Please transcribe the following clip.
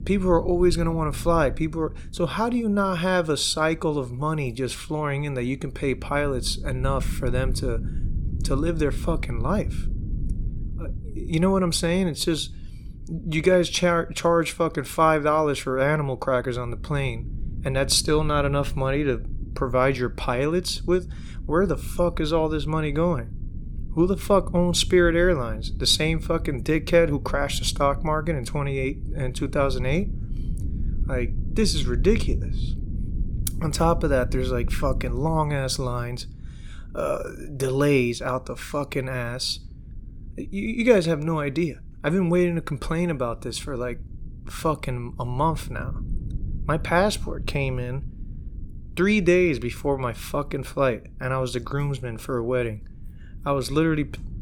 People are always gonna to want to fly. People are, so. How do you not have a cycle of money just flooring in that you can pay pilots enough for them to, to live their fucking life? You know what I'm saying? It's just you guys char- charge fucking five dollars for animal crackers on the plane, and that's still not enough money to provide your pilots with. Where the fuck is all this money going? who the fuck owns spirit airlines the same fucking dickhead who crashed the stock market in twenty eight 2008 like this is ridiculous on top of that there's like fucking long ass lines uh delays out the fucking ass you, you guys have no idea i've been waiting to complain about this for like fucking a month now my passport came in three days before my fucking flight and i was the groomsman for a wedding. I was literally